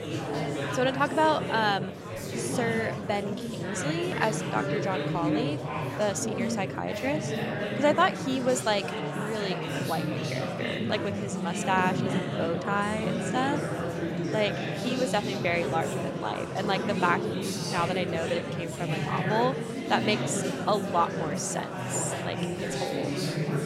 two. So I want to talk about um Sir Ben Kingsley as Dr. John Callie, the senior mm-hmm. psychiatrist, cuz I thought he was like really quite a character, like with his mustache and his like bow tie and stuff like he was definitely very larger than life and like the fact now that i know that it came from a novel that makes a lot more sense like his whole